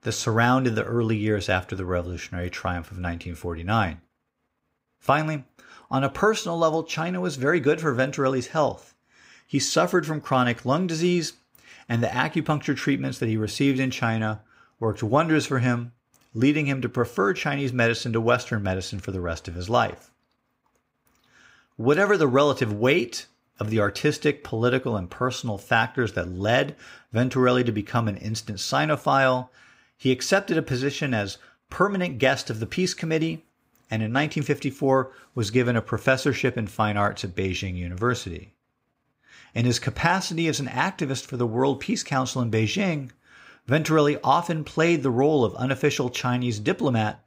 that surrounded the early years after the revolutionary triumph of 1949 finally on a personal level china was very good for venturelli's health he suffered from chronic lung disease. And the acupuncture treatments that he received in China worked wonders for him, leading him to prefer Chinese medicine to Western medicine for the rest of his life. Whatever the relative weight of the artistic, political, and personal factors that led Venturelli to become an instant sinophile, he accepted a position as permanent guest of the Peace Committee, and in 1954 was given a professorship in fine arts at Beijing University. In his capacity as an activist for the World Peace Council in Beijing, Venturelli often played the role of unofficial Chinese diplomat